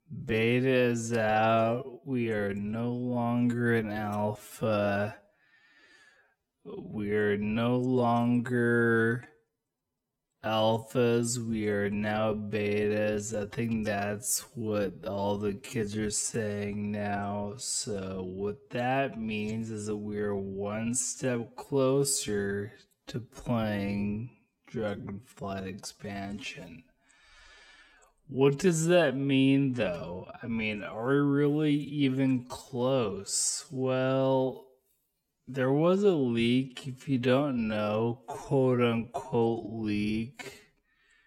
Beta is out. We are no longer in alpha. We are no longer alphas. We are now betas. I think that's what all the kids are saying now. So what that means is that we are one step closer to playing Dragonflight expansion. What does that mean though? I mean, are we really even close? Well, there was a leak if you don't know quote unquote leak